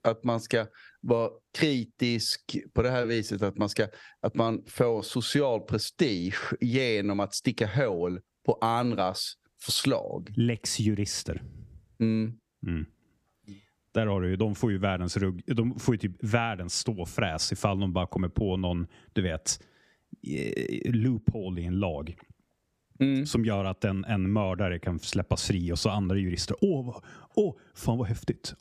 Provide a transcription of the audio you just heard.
att man ska vara kritisk på det här viset, att man ska att man får social prestige genom att sticka hål på andras förslag. Läxjurister. jurister. Mm. Mm. Där har du ju, de får ju världens rugg, de får ju typ världens ståfräs ifall de bara kommer på någon, du vet, loophole i en lag. Mm. Som gör att en, en mördare kan släppas fri och så andra jurister. Åh, vad, åh fan vad häftigt.